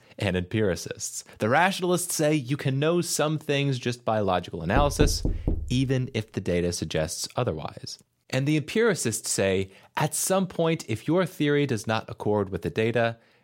and empiricists. The rationalists say you can know some things just by logical analysis. Even if the data suggests otherwise. And the empiricists say, at some point, if your theory does not accord with the data,